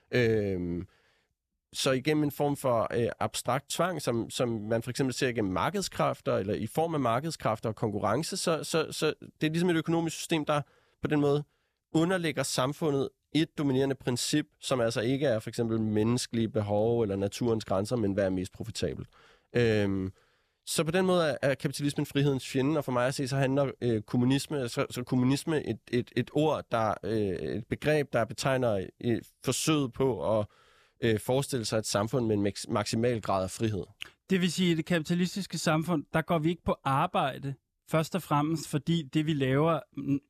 Uh, så so igennem en form for uh, abstrakt tvang, som, som man for eksempel ser igennem markedskræfter, eller i form af markedskræfter og konkurrence, så so, so, so, so, det er ligesom et økonomisk system, der på den måde underlægger samfundet et dominerende princip, som altså ikke er for eksempel menneskelige behov eller naturens grænser, men hvad er mest profitabelt så på den måde er kapitalismen frihedens fjende, og for mig at se så handler kommunisme, så kommunisme et, et, et ord, der et begreb der betegner et forsøg på at forestille sig et samfund med en maks- maksimal grad af frihed det vil sige, at i det kapitalistiske samfund der går vi ikke på arbejde Først og fremmest, fordi det vi laver